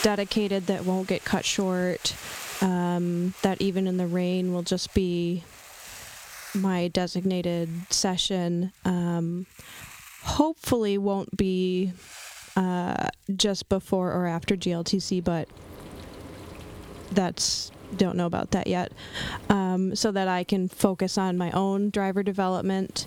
dedicated, that won't get cut short, um, that even in the rain will just be my designated session, um, hopefully won't be uh, just before or after gltc, but that's, don't know about that yet, um, so that i can focus on my own driver development.